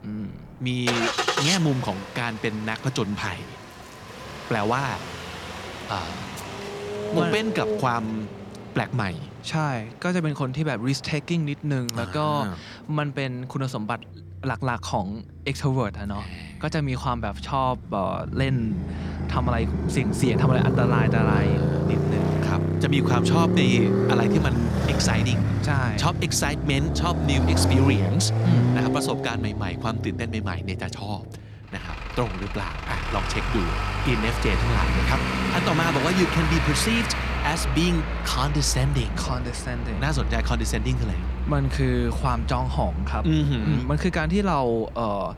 มีแง่มุมของการเป็นนักผจญภัยแปลว่าโ uh, มเป็นกับความแปลกใหม่ใช่ก็จะเป็นคนที่แบบ risk-taking นิดนึง uh-huh. แล้วก็ uh-huh. มันเป็นคุณสมบัติหลกัหลกๆของ extrovert อนะเนาะก็จะมีความแบบชอบเล่นทำอะไรเสียเส่ยงๆทำอะไรอันตรายอๆนิดนึง uh-huh. ครับจะมีความชอบในอะไรที่มัน exciting ช,ชอบ excitement ชอบ new experience uh-huh. นะครับประสบการณ์ใหม่ๆความตื่นเต้นใหม่ๆเนี่ยจะชอบนะครับตรงหรือเปล่าอ่ะลองเช็คดู inFJ ทั้งหลายนะครับอันต่อมาบอกว่า you can be perceived as being condescending condescending น่าสนใจ condescending คืออะไรมันคือความจองหองครับมันคือการที่เรา